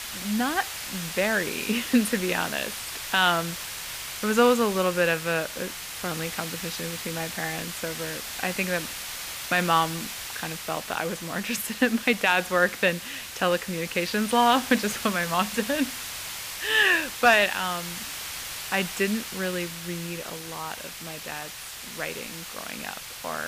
Not very, to be honest. Um, there was always a little bit of a, a friendly competition between my parents over. I think that my mom kind of felt that I was more interested in my dad's work than telecommunications law, which is what my mom did. but um, I didn't really read a lot of my dad's writing growing up or